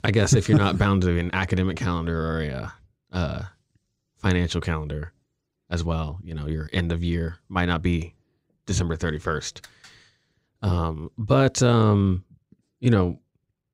I guess if you're not bound to an academic calendar or a, a financial calendar as well you know your end of year might not be december thirty first um but um you know